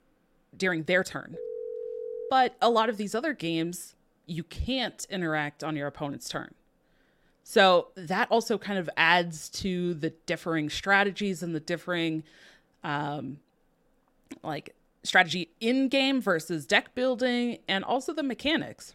during their turn. But a lot of these other games, you can't interact on your opponent's turn. So that also kind of adds to the differing strategies and the differing. Um, like strategy in game versus deck building, and also the mechanics,